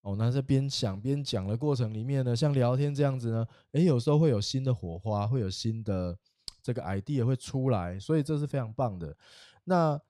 哦，那在边想边讲的过程里面呢，像聊天这样子呢，哎，有时候会有新的火花，会有新的这个 idea 会出来，所以这是非常棒的。那